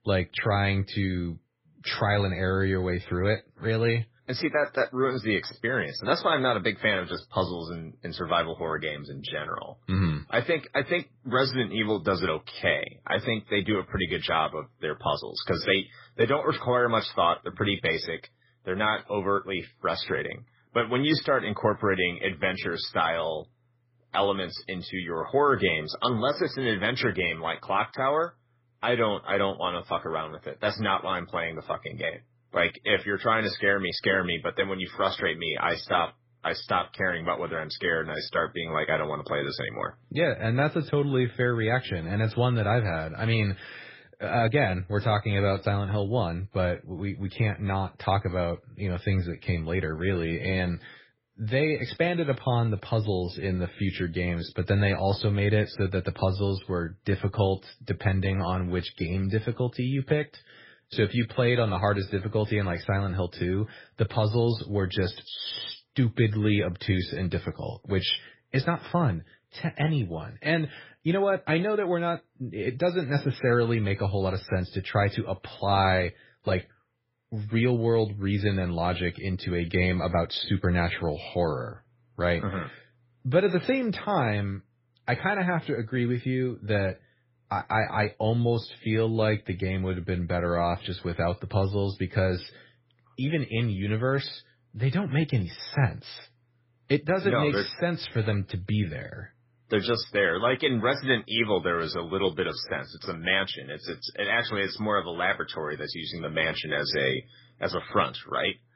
like trying to trial and error your way through it really and see that that ruins the experience and that's why i'm not a big fan of just puzzles and, and survival horror games in general mm-hmm. i think i think resident evil does it okay i think they do a pretty good job of their puzzles because they they don't require much thought they're pretty basic they're not overtly frustrating but when you start incorporating adventure style elements into your horror games. Unless it's an adventure game like Clock Tower, I don't I don't want to fuck around with it. That's not why I'm playing the fucking game. Like if you're trying to scare me, scare me, but then when you frustrate me, I stop I stop caring about whether I'm scared and I start being like I don't want to play this anymore. Yeah, and that's a totally fair reaction and it's one that I've had. I mean, again, we're talking about Silent Hill 1, but we we can't not talk about, you know, things that came later really and they expanded upon the puzzles in the future games, but then they also made it so that the puzzles were difficult depending on which game difficulty you picked. So, if you played on the hardest difficulty in like Silent Hill 2, the puzzles were just stupidly obtuse and difficult, which is not fun to anyone. And you know what? I know that we're not, it doesn't necessarily make a whole lot of sense to try to apply like. Real world reason and logic into a game about supernatural horror, right? Uh-huh. But at the same time, I kind of have to agree with you that I, I, I almost feel like the game would have been better off just without the puzzles because even in universe, they don't make any sense. It doesn't no, make sense for them to be there. They're just there. Like in Resident Evil, there is a little bit of sense. It's a mansion. It's it's it actually it's more of a laboratory that's using the mansion as a as a front, right?